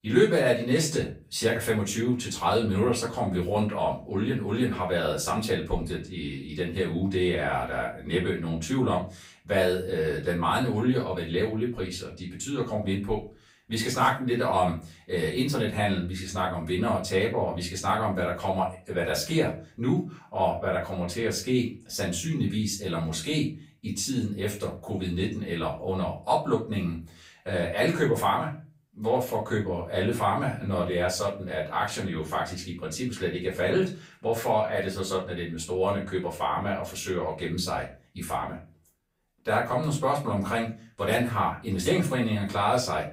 I løbet af de næste cirka 25-30 minutter, så kommer vi rundt om olien. Olien har været samtalepunktet i, i, den her uge. Det er der næppe nogen tvivl om, hvad øh, den meget olie og hvad de lave oliepriser de betyder, kommer vi ind på. Vi skal snakke lidt om øh, internethandel, vi skal snakke om vinder og tabere, vi skal snakke om, hvad der, kommer, hvad der sker nu, og hvad der kommer til at ske sandsynligvis eller måske i tiden efter covid-19 eller under oplukningen. Øh, alle køber Pharma, Hvorfor køber alle farma, når det er sådan, at aktierne jo faktisk i princippet slet ikke er faldet? Hvorfor er det så sådan, at investorerne køber farma og forsøger at gemme sig i farma? Der er kommet nogle spørgsmål omkring, hvordan har investeringsforeningerne klaret sig?